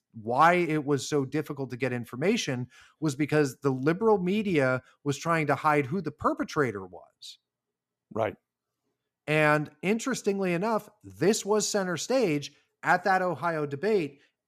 why it was so difficult to get information was because the liberal media was trying to hide who the perpetrator was. Right. And interestingly enough, this was center stage at that Ohio debate.